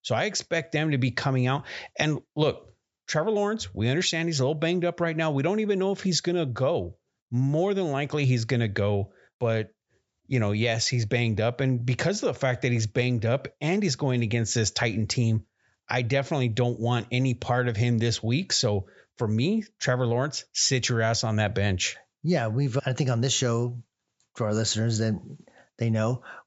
So I expect them to be coming out. And look, Trevor Lawrence, we understand he's a little banged up right now. We don't even know if he's going to go. More than likely, he's going to go. But, you know, yes, he's banged up. And because of the fact that he's banged up and he's going against this Titan team, I definitely don't want any part of him this week. So for me, Trevor Lawrence, sit your ass on that bench. Yeah, we've, I think on this show, for our listeners that they know,